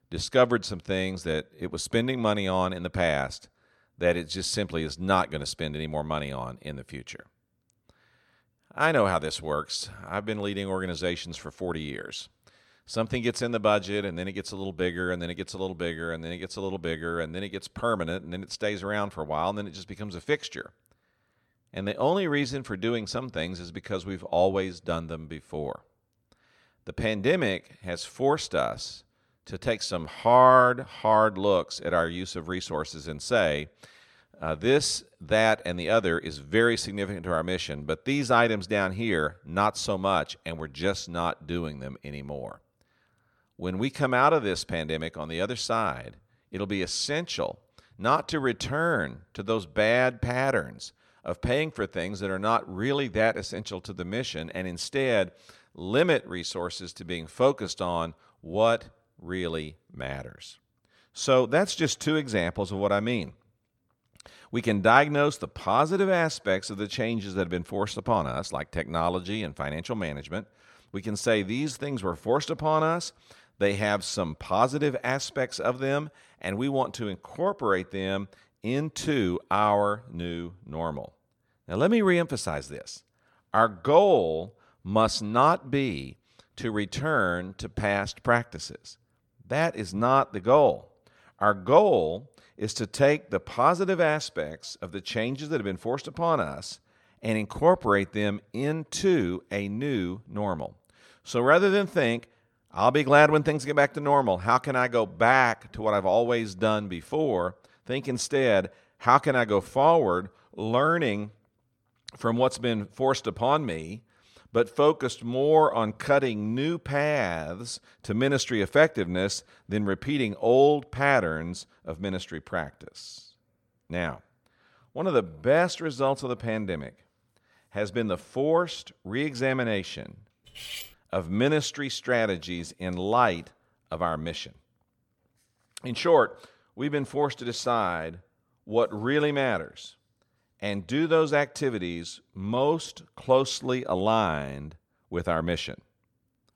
discovered some things that it was spending money on in the past. That it just simply is not going to spend any more money on in the future. I know how this works. I've been leading organizations for 40 years. Something gets in the budget and then, and then it gets a little bigger and then it gets a little bigger and then it gets a little bigger and then it gets permanent and then it stays around for a while and then it just becomes a fixture. And the only reason for doing some things is because we've always done them before. The pandemic has forced us. To take some hard, hard looks at our use of resources and say, uh, this, that, and the other is very significant to our mission, but these items down here, not so much, and we're just not doing them anymore. When we come out of this pandemic on the other side, it'll be essential not to return to those bad patterns of paying for things that are not really that essential to the mission and instead limit resources to being focused on what really matters so that's just two examples of what i mean we can diagnose the positive aspects of the changes that have been forced upon us like technology and financial management we can say these things were forced upon us they have some positive aspects of them and we want to incorporate them into our new normal now let me reemphasize this our goal must not be to return to past practices that is not the goal. Our goal is to take the positive aspects of the changes that have been forced upon us and incorporate them into a new normal. So rather than think, I'll be glad when things get back to normal, how can I go back to what I've always done before? Think instead, how can I go forward learning from what's been forced upon me? but focused more on cutting new paths to ministry effectiveness than repeating old patterns of ministry practice. Now, one of the best results of the pandemic has been the forced reexamination of ministry strategies in light of our mission. In short, we've been forced to decide what really matters. And do those activities most closely aligned with our mission.